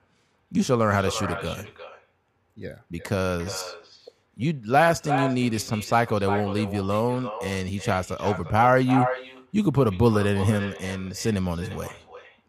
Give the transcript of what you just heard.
you should learn how to shoot a gun. Yeah, because you last thing you need is some psycho that won't leave you alone and he tries to overpower you. You could put a bullet in him and send him on his way.